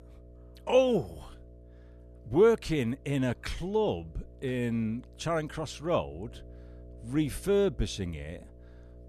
Oh, working in a club in Charing Cross Road, refurbishing it